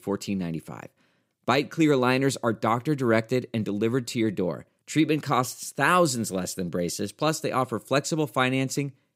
$14.95 bite clear aligners are doctor directed and delivered to your door treatment costs thousands less than braces plus they offer flexible financing